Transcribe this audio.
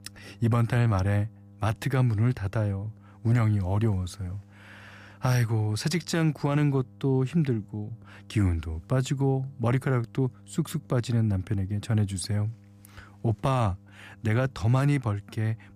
이번 달 말에 마트가 문을 닫아요 운영이 어려워서요. 아이고, 사 직장 구하는 것도 힘들고 기운도 빠지고 머리카락도 쑥쑥 빠지는 남편에게 전해주세요. 오빠, 내가 더 많이 벌게